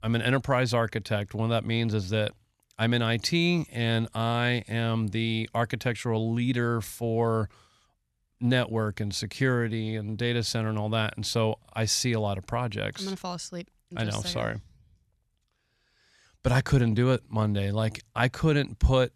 I'm an enterprise architect. One of that means is that I'm in IT and I am the architectural leader for Network and security and data center, and all that, and so I see a lot of projects. I'm gonna fall asleep. I know, so. sorry, but I couldn't do it Monday. Like, I couldn't put